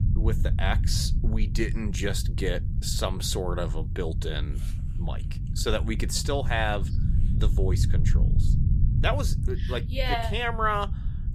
with the X we didn't just get some sort of a built-in mic so that we could still have the voice controls. That was like yeah. the camera,